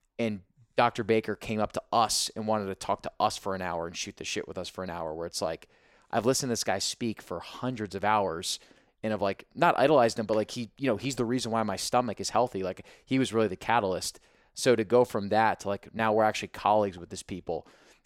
and Dr. Baker came up to us and wanted to talk to us for an hour and shoot the shit with us for an hour, where it's like, I've listened to this guy speak for hundreds of hours and of like not idolized him but like he you know he's the reason why my stomach is healthy like he was really the catalyst so to go from that to like now we're actually colleagues with these people